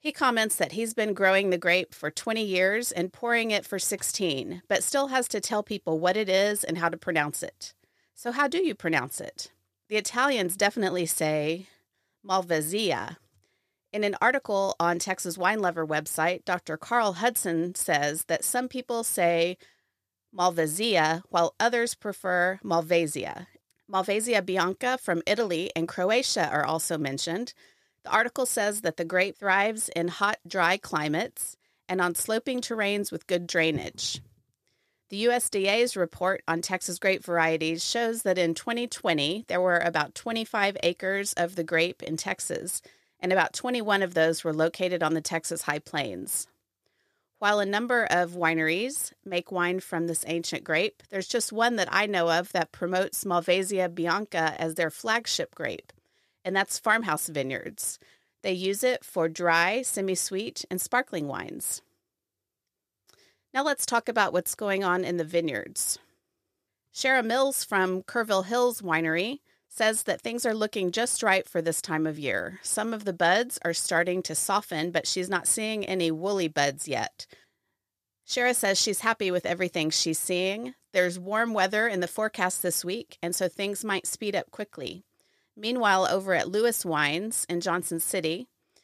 He comments that he's been growing the grape for 20 years and pouring it for 16, but still has to tell people what it is and how to pronounce it. So how do you pronounce it? The Italians definitely say Malvasia. In an article on Texas Wine Lover website, Dr. Carl Hudson says that some people say Malvasia while others prefer Malvasia. Malvasia Bianca from Italy and Croatia are also mentioned. The article says that the grape thrives in hot, dry climates and on sloping terrains with good drainage. The USDA's report on Texas grape varieties shows that in 2020, there were about 25 acres of the grape in Texas, and about 21 of those were located on the Texas High Plains. While a number of wineries make wine from this ancient grape, there's just one that I know of that promotes Malvasia Bianca as their flagship grape, and that's farmhouse vineyards. They use it for dry, semi sweet, and sparkling wines. Now let's talk about what's going on in the vineyards. Shara Mills from Kerrville Hills Winery says that things are looking just right for this time of year. Some of the buds are starting to soften, but she's not seeing any woolly buds yet. Shara says she's happy with everything she's seeing. There's warm weather in the forecast this week, and so things might speed up quickly. Meanwhile, over at Lewis Wines in Johnson City,